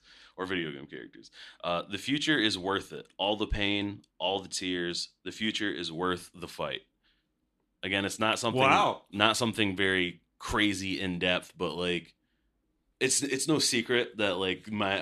or video game characters. Uh, the future is worth it. All the pain, all the tears, the future is worth the fight. Again, it's not something wow. not something very crazy in depth, but like it's it's no secret that like my